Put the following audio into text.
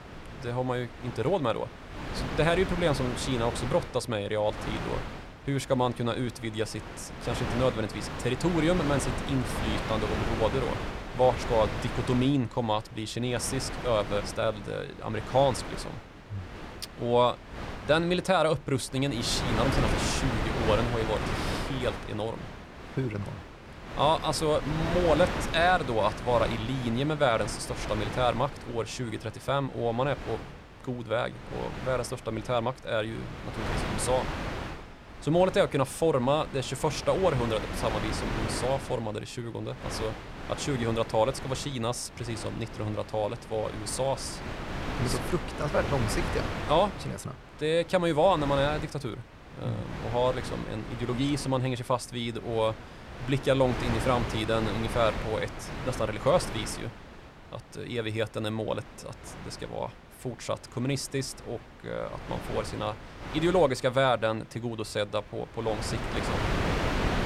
Det har man ju inte råd med då. Så det här är ju problem som Kina också brottas med i realtid då. Hur ska man kunna utvidga sitt, kanske inte nödvändigtvis territorium, men sitt inflytande område då? Vart ska dikotomin komma att bli kinesisk, överställd amerikansk liksom? Mm. Och den militära upprustningen i Kina de senaste 20 åren har ju varit helt enorm. Hur enorm? Ja, alltså målet är då att vara i linje med världens största militärmakt år 2035 och man är på god väg. Och världens största militärmakt är ju naturligtvis USA. Så målet är att kunna forma det 21 århundrade på samma vis som USA formade det 20. Alltså att 2000-talet ska vara Kinas, precis som 1900-talet var USAs. De är så fruktansvärt långsiktiga, ja, kineserna. det kan man ju vara när man är diktatur. Mm. och har liksom en ideologi som man hänger sig fast vid och blickar långt in i framtiden ungefär på ett nästan religiöst vis ju att evigheten är målet att det ska vara fortsatt kommunistiskt och att man får sina ideologiska värden tillgodosedda på, på lång sikt liksom